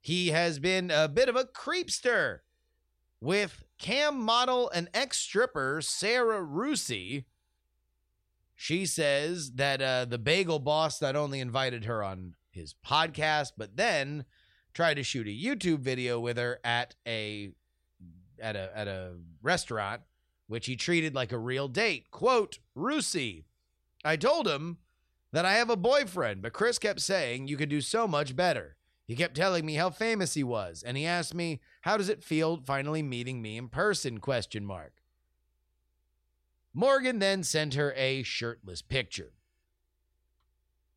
he has been a bit of a creepster with cam model and ex stripper Sarah Rusi. She says that uh, the bagel boss not only invited her on his podcast, but then tried to shoot a YouTube video with her at a at a at a restaurant which he treated like a real date quote Rusi I told him that I have a boyfriend but Chris kept saying you could do so much better he kept telling me how famous he was and he asked me how does it feel finally meeting me in person question mark Morgan then sent her a shirtless picture